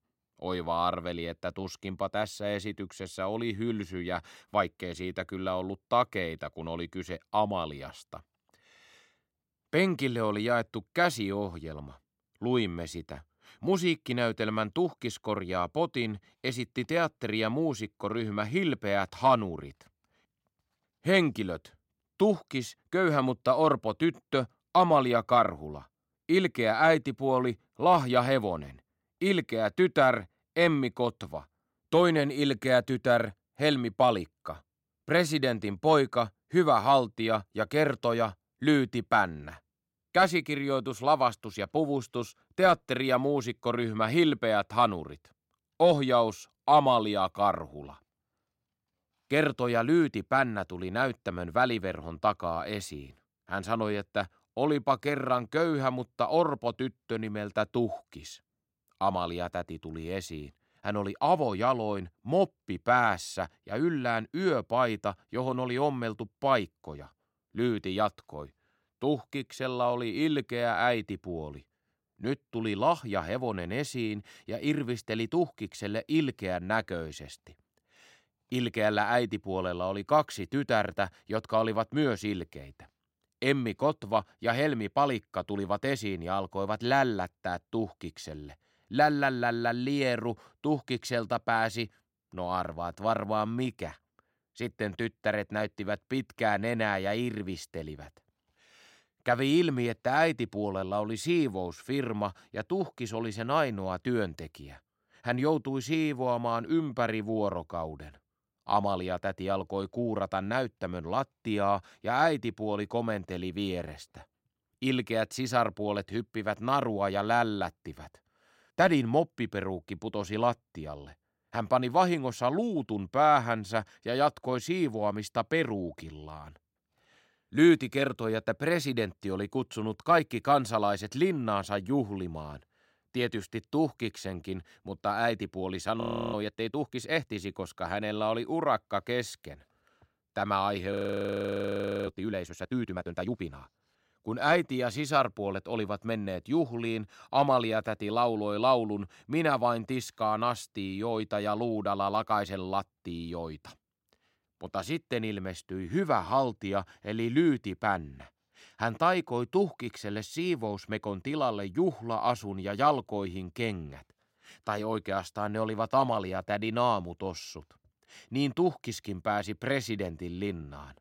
Oiva arveli, että tuskinpa tässä esityksessä oli hylsyjä, vaikkei siitä kyllä ollut takeita, kun oli kyse Amaliasta. Penkille oli jaettu käsiohjelma. Luimme sitä. Musiikkinäytelmän Tuhkis korjaa potin esitti teatteri- ja muusikkoryhmä Hilpeät hanurit. Henkilöt. Tuhkis, köyhä mutta orpo tyttö, Amalia Karhula. Ilkeä äitipuoli, Lahja Hevonen ilkeä tytär Emmi Kotva, toinen ilkeä tytär Helmi Palikka, presidentin poika, hyvä haltija ja kertoja Lyyti Pännä. Käsikirjoitus, lavastus ja puvustus, teatteri- ja muusikkoryhmä Hilpeät Hanurit. Ohjaus Amalia Karhula. Kertoja Lyyti Pännä tuli näyttämön väliverhon takaa esiin. Hän sanoi, että olipa kerran köyhä, mutta orpo tyttö nimeltä tuhkis. Amalia täti tuli esiin. Hän oli avojaloin moppi päässä ja yllään yöpaita, johon oli ommeltu paikkoja. Lyyti jatkoi. Tuhkiksella oli ilkeä äitipuoli. Nyt tuli lahja hevonen esiin ja irvisteli tuhkikselle ilkeän näköisesti. Ilkeällä äitipuolella oli kaksi tytärtä, jotka olivat myös ilkeitä. Emmi Kotva ja Helmi Palikka tulivat esiin ja alkoivat lällättää tuhkikselle. Lällällällä lieru, tuhkikselta pääsi, no arvaat varmaan mikä. Sitten tyttäret näyttivät pitkää nenää ja irvistelivät. Kävi ilmi, että äitipuolella oli siivousfirma ja tuhkis oli sen ainoa työntekijä. Hän joutui siivoamaan ympäri vuorokauden. Amalia täti alkoi kuurata näyttämön lattiaa ja äitipuoli komenteli vierestä. Ilkeät sisarpuolet hyppivät narua ja lällättivät. Tädin moppiperuukki putosi lattialle. Hän pani vahingossa luutun päähänsä ja jatkoi siivoamista peruukillaan. Lyyti kertoi, että presidentti oli kutsunut kaikki kansalaiset linnaansa juhlimaan. Tietysti tuhkiksenkin, mutta äitipuoli sanoi, ettei tuhkis ehtisi, koska hänellä oli urakka kesken. Tämä aiheutti yleisössä tyytymätöntä jupinaa. Kun äiti ja sisarpuolet olivat menneet juhliin, Amalia-täti lauloi laulun, minä vain tiskaan astii joita ja luudalla lakaisen lattii joita. Mutta sitten ilmestyi hyvä haltija, eli Lyyti Pännä. Hän taikoi tuhkikselle siivousmekon tilalle juhlaasun ja jalkoihin kengät. Tai oikeastaan ne olivat Amalia-tädin aamutossut. Niin tuhkiskin pääsi presidentin linnaan.